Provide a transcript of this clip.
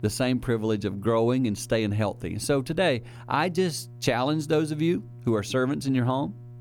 the same privilege of growing and staying healthy. So, today, I just challenge those of you who are servants in your home,